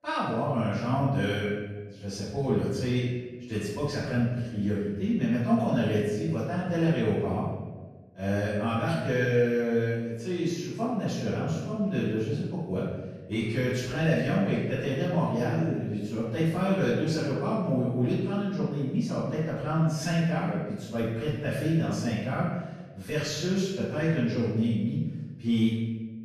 avoir un genre de... Je sais pas, là, tu sais, je te dis pas que ça prenne priorité, mais mettons qu'on aurait dit, va-t'en tel aéroport, euh, embarque, euh, tu sais, sous forme d'assurance, sous forme de, de je sais pas quoi, et que tu prends l'avion et que atterris à Montréal, tu vas peut-être faire deux aéroports, mais au lieu de prendre une journée et demie, ça va peut-être te prendre cinq heures, puis tu vas être près de ta fille dans cinq heures, versus peut-être une journée et demie, puis...